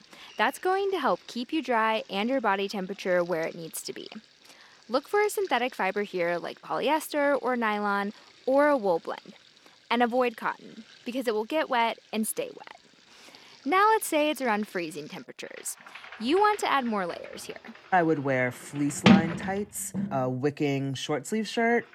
that's going to help keep you dry and your body temperature where it needs to be. Look for a synthetic fiber here, like polyester or nylon or a wool blend, and avoid cotton because it will get wet and stay wet. Now, let's say it's around freezing temperatures. You want to add more layers here. I would wear fleece line tights, a wicking short sleeve shirt.